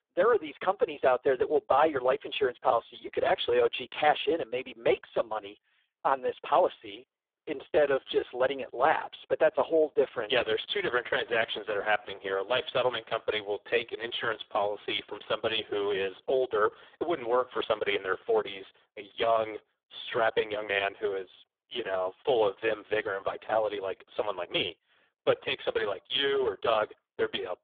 there are these companies out there that will buy your life insurance policy. You could actually, OG, cash in and maybe make some money on this policy. Instead of just letting it lapse, but that's a whole different. Yeah, there's two different transactions that are happening here. A life settlement company will take an insurance policy from somebody who is older. It wouldn't work for somebody in their 40s, a young, strapping young man who is, you know, full of vim, vigor, and vitality, like someone like me. But take somebody like you or Doug, there'd be a